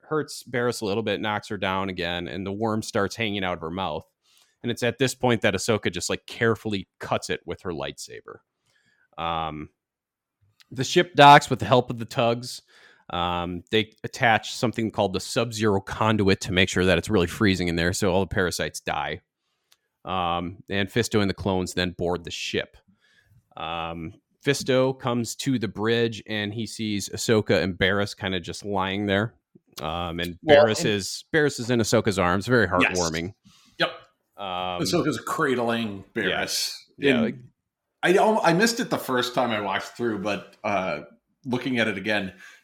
hurts Barris a little bit, knocks her down again, and the worm starts hanging out of her mouth. And it's at this point that Ahsoka just like carefully cuts it with her lightsaber. Um, the ship docks with the help of the tugs. Um, they attach something called the sub-zero conduit to make sure that it's really freezing in there, so all the parasites die. Um, and Fisto and the clones then board the ship. Um, Fisto comes to the bridge and he sees Ahsoka and Barris kind of just lying there, um, and well, Barris and- is Barris is in Ahsoka's arms, very heartwarming. Yes. Yep, um, Ahsoka's cradling Barris. Yeah, yeah like- I I missed it the first time I watched through, but uh, looking at it again.